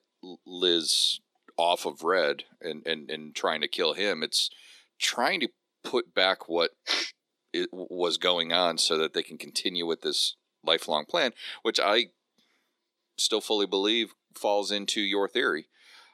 Liz off of Red and and and trying to kill him. It's trying to put back what. It was going on so that they can continue with this lifelong plan, which I still fully believe falls into your theory.